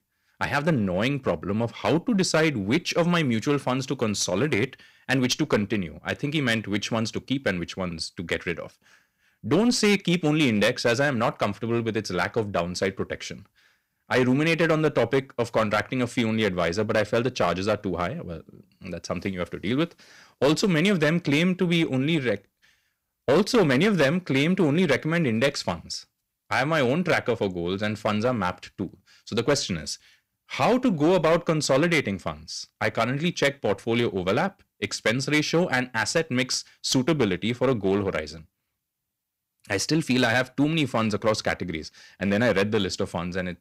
I have the gnawing problem of how to decide which of my mutual funds to consolidate and which to continue. I think he meant which ones to keep and which ones to get rid of. Don't say keep only index as I am not comfortable with its lack of downside protection. I ruminated on the topic of contracting a fee-only advisor, but I felt the charges are too high. Well, that's something you have to deal with. Also, many of them claim to be only rec Also many of them claim to only recommend index funds. I have my own tracker for goals and funds are mapped too. So the question is how to go about consolidating funds? I currently check portfolio overlap, expense ratio, and asset mix suitability for a goal horizon i still feel i have too many funds across categories and then i read the list of funds and it